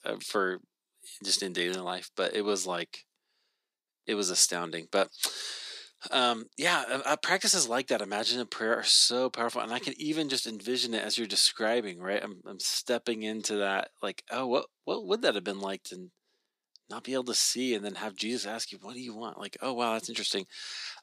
for just in daily life but it was like it was astounding but um yeah uh, practices like that imagine a prayer are so powerful and i can even just envision it as you're describing right i'm, I'm stepping into that like oh what, what would that have been like to not be able to see and then have jesus ask you what do you want like oh wow that's interesting